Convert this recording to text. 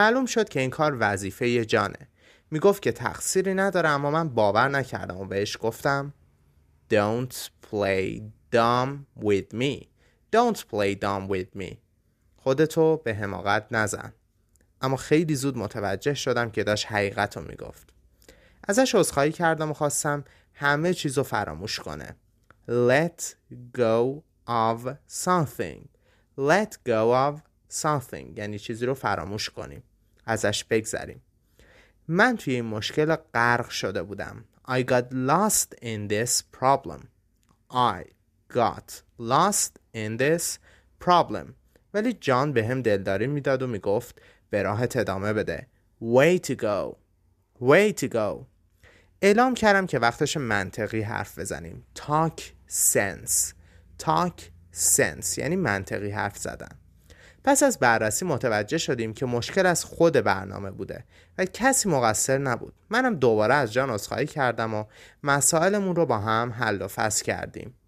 شد که این کار وظیفه جانه می گفت که تقصیری نداره اما من باور نکردم و بهش گفتم Don't play dumb with me Don't play dumb with me خودتو به حماقت نزن اما خیلی زود متوجه شدم که داشت حقیقتو می گفت ازش از کردم و خواستم همه چیزو فراموش کنه Let go of something let go of something یعنی چیزی رو فراموش کنیم ازش بگذریم من توی این مشکل غرق شده بودم I got lost in this problem I got lost in this problem ولی جان به هم دلداری میداد و میگفت به راه ادامه بده way to go way to go اعلام کردم که وقتش منطقی حرف بزنیم talk sense talk sense یعنی منطقی حرف زدن پس از بررسی متوجه شدیم که مشکل از خود برنامه بوده و کسی مقصر نبود منم دوباره از جان اصخایی کردم و مسائلمون رو با هم حل و فصل کردیم